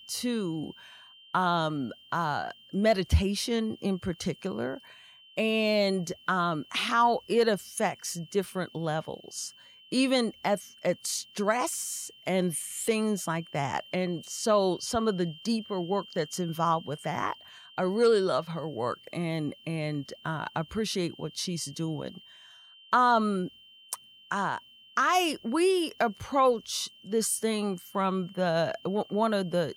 to um, uh, meditation in particular and um, how it affects different levels. Even at at stress and things like that, and so some of the deeper work that's involved with that, I really love her work and and I uh, appreciate what she's doing. Um, uh, I we approach this thing from the one of the